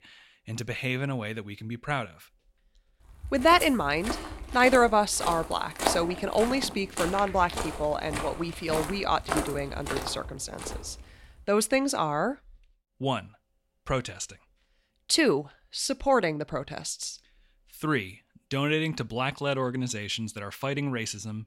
and to behave in a way that we can be proud of. With that in mind, neither of us are black, so we can only speak for non black people and what we feel we ought to be doing under the circumstances. Those things are 1. Protesting. 2. Supporting the protests. 3. Donating to black led organizations that are fighting racism,